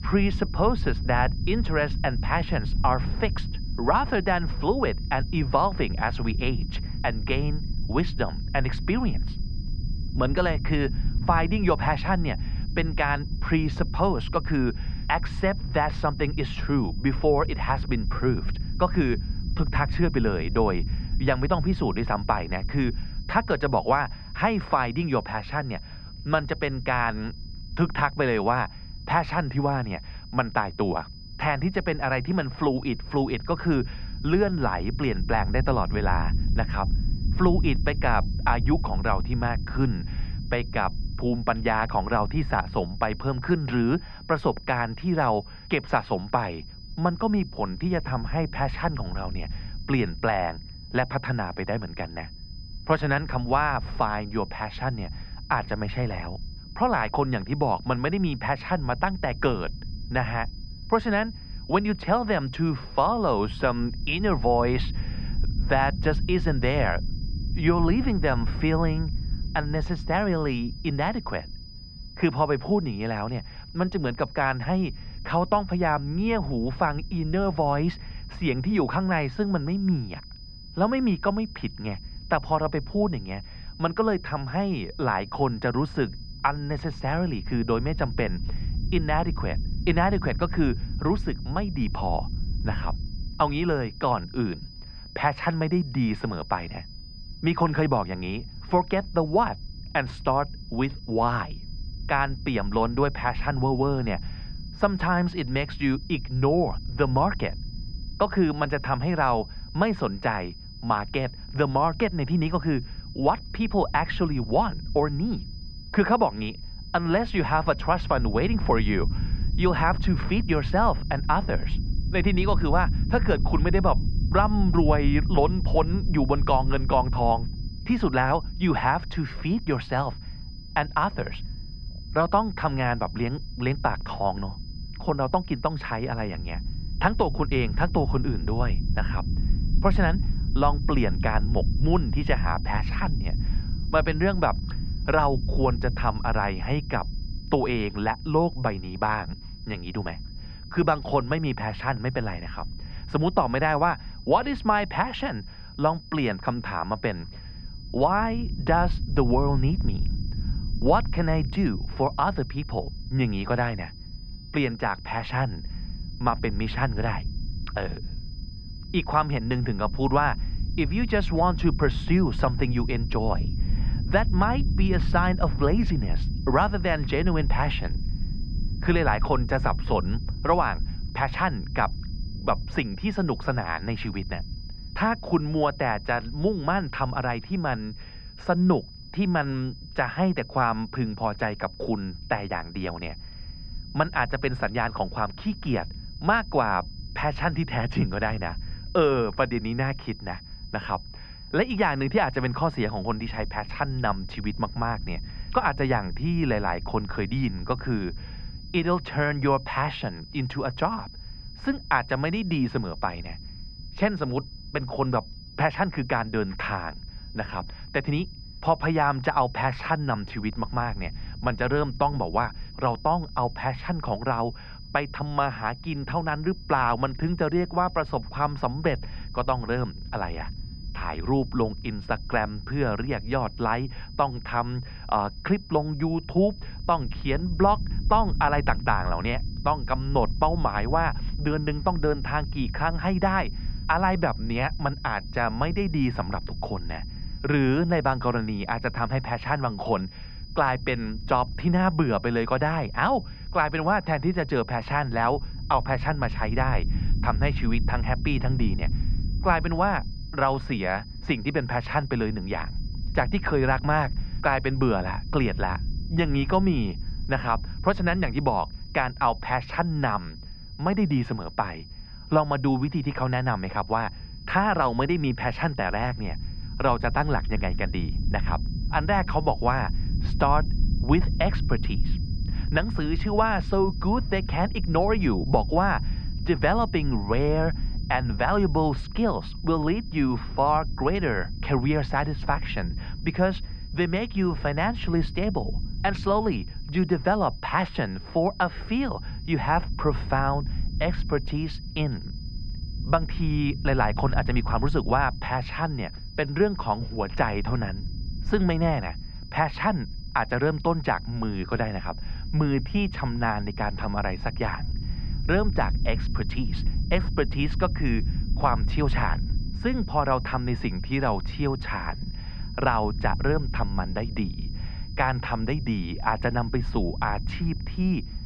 presupposes that interests and passions are fixed rather than fluid and evolving as we age and gain wisdom and experience. finding your passion เนี่ย presuppose Goku accept that something is true before it has been proved. ทึกทักเชื่อไปเลยโดยยังไม่ต้องพิสูจน์ด้วยซ้ำไปนะคือถ้าเกิดจะบอกว่าให้ finding your passion เนี่ยมันจะเป็นการทึกทักไปเลยว่า passion ที่ว่าเนี่ยมันตายตัวแทนที่จะเป็นอะไรที่มัน fluid fluid ก็คือเลื่อนไหลเปลี่ยนแปลงได้ตลอดเวลานะครับ fluid ไปกับอายุของเราที่มากขึ้นไปกับภูมิปัญญาของเราที่สะสมไปเพิ่มขึ้นหรือประสบการณ์ที่เราเก็บสะสมไปมันก็มีผลที่จะทําให้แพชชั่นของเราเนี่ยเปลี่ยนแปลงและพัฒนาไปได้เหมือนกันนะเพราะฉะนั้นคําว่า find your passion เนี่ยอาจจะไม่ใช่แล้วเพราะหลายคนอย่างที่บอกมันไม่ได้มีแพชชั่นมาตั้งแต่เกิดนะฮะเพราะฉะนั้น when you tell them to follow some inner voice that just isn't there you're leaving them feeling unnecessarily inadequate ค ือพอไปพูดอย่างนี้แล้วเนี่ยมันจะเหมือนกับการให้เขาต้องพยายามเงี่ยหูฟัง Inner Voice เสียงที่อยู่ข้างในซึ่งมันไม่มีอะแล้วไม่มีก็ไม่ผิดไงแต่พอเราไปพูดอย่างเงี้ยมันก็เลยทำให้หลายคนจะรู้สึก unnecessary i l คือโดยไม่จำเป็น inadequate inadequate ก็คือรู้สึกไม่ดีพอนะครับเอางี้เลยก่อนอื่นแพชชั่นไม่ได้ดีเสมอไปนะมีคนเคยบอกอย่างนี้ forget the what and start with why การเปี่ยมล้นด้วยแพช s ั่นเว่อร์เนี่ย sometimes it makes you ignore the market ก็คือมันจะทำให้เราไม่สนใจ market the market ในที่นี้ก็คือ what people actually want or need คือเขาบอกนี้ unless you have a trust fund waiting for you you l l have to feed yourself and others ในที่นี้ก็คือว่าถ้าเกิดคุณไม่ได้แบบร่ำรวยล้นพ้นอยู่บนกองเงินกองทองที่สุดแล้ว you have to feed yourself and others เราต้องทํางานแบบเลี้ยงเลี้ยงปากทองเนาะคนเราต้องกินต้องใช้อะไรอย่างเงี้ยทั้งตัวคนเองทั้งตัวคนอื่นด้วยนะครับเพราะฉะนั้นลองเปลี่ยนการหมกมุ่นที่จะหาแพชชั่นเนี่ยมาเป็นเรื่องแบบเราควรจะทําอะไรให้กับตัวเองและโลกใบนี้บ้างอย่างนี้ดูไหมคือบางคนไม่มีแพชชั่นไม่เป็นไรนะครับสมมุติต่อไม่ได้ว่า what is my passion ลองเปลี่ยนคําถามมาเป็น why does the world need me What can I do for other people? อย่างนี้ก็ได้นะเปลี่ยนจาก passion มาเป็น mission ก็ไดออ้อีกความเห็นหนึ่งถึงกับพูดว่า if you just want to pursue something you enjoy that might be a sign of laziness rather than genuine passion คือหลายๆคนจะสับสนระหว่าง passion กับแบบสิ่งที่สนุกสนานในชีวิตนะถ้าคุณมัวแต่จะมุ่งมั่นทำอะไรที่มันสนุกที่มันจะให้แต่ความพึงพอใจกับคุณแต่อย่างเดียวเนี่ยมันอาจจะเป็นสัญญาณของความขี้เกียจมากกว่าแพชั่นที่แท้จริงก็ได้นะเออประเด็นนี้น่าคิดนะนะครับและอีกอย่างหนึ่งที่อาจจะเป็นข้อเสียของคนที่ใช้แพชชั่นนำชีวิตมากๆเนี่ยก็อาจจะอย่างที่หลายๆคนเคยดินก็คือ it'll turn your passion into a job ซึ่งอาจจะไม่ได้ดีเสมอไปเนีเช่นสมมติเป็นคนแบบแพชั่นคือการเดินทางนะครับแต่ทีนี้พอพยายามจะเอาแพชชั่นนำชีวิตมากๆเนี่ยมันจะเริ่มต้องบอกว่าเราต้องเอาแพชชั่นของเราไปทำมาหากินเท่านั้นหรือเปล่ามันถึงจะเรียกว่าประสบความสำเร็จก็ต้องเริ่มอะไรอะถ่ายรูปลงอิน t a g r กรเพื่อเรียกยอดไลค์ต้องทำคลิปลง YouTube ต้องเขียนบล็อกต้องอะไรต่างๆเหล่านี้ต้องกำหนดเป้าหมายว่าเดือนหนึ่งต้องเดินทางกี่ครั้งให้ได้อะไรแบบนี้ยมันอาจจะไม่ได้ดีสำหรับทุกคนนะหรือในบางกรณีอาจจะทําให้แพชชั่นบางคนกลายเป็นจอบที่น่าเบื่อไปเลยก็ได้เอา้ากลายเป็นว่าแทนที่จะเจอแพชชั่นแล้วเอาแพชชั่นมาใช้ได้ทําให้ชีวิตทั้งแฮ ppy ทั้งดีเนี่ยกลายเป็นว่าเราเสียสิ่งที่เป็นแพชชั่นไปเลยหนึ่งอย่างจากที่เคยรักมากกลายเป็นเบื่อละเกลียดละอย่างนี้ก็มีนะครับเพราะฉะนั้นอย่างที่บอกการเอาแพชชั่นนำไม่ได้ดีเสมอไปลองมาดูวิธีที่เขาแนะนำไหมครับว่าถ้าเราไม่ได้มีแพชชั่นแต่แรกเนี่ยเราจะตั้งหลักยังไงกันดีนะครับอันแรกเขาบอกว่า start with expertise หนังสือชื่อว่า so good they can't ignore you บอกว่า developing rare and valuable skills will lead you far greater career satisfaction because they make you financially stable and slowly you develop passion for a field you have profound expertise in บางทีหลายๆคนอาจจะมีความรู้สึกว่าแพชชั่นเนี่ยเป็นเรื่องของหัวใจเท่านั้นซึ่งไม่แน่นะแพชชั่นอาจจะเริ่มต้นจากมือก็ได้นะครับมือที่ชำนาญในการทำอะไรสักอย่างเริ่มจาก expertise Expertise ก็คือความเชี่ยวชาญซึ่งพอเราทำในสิ่งที่เราเชี่ยวชาญเราจะเริ่มทำมันได้ดีการทำได้ดีอาจจะนำไปสู่อาชีพที